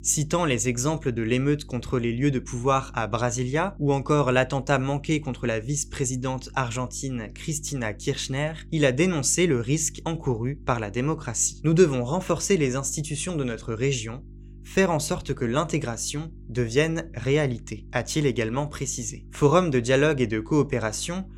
Citant les exemples de l'émeute contre les lieux de pouvoir à Brasilia ou encore l'attentat manqué contre la vice-présidente argentine Cristina Kirchner, il a dénoncé le risque encouru par la démocratie. Nous devons renforcer renforcer les institutions de notre région, faire en sorte que l'intégration devienne réalité, a-t-il également précisé. Forum de dialogue et de coopération,